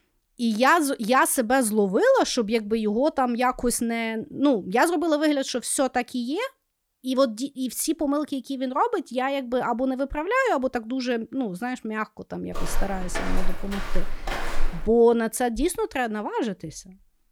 я, я себе зловила, щоб якби його там якось не. Ну, Я зробила вигляд, що все так і є. І от і всі помилки, які він робить, я якби або не виправляю, або так дуже, ну, знаєш, мягко там якось стараюся йому допомогти. Бо на це дійсно треба наважитися.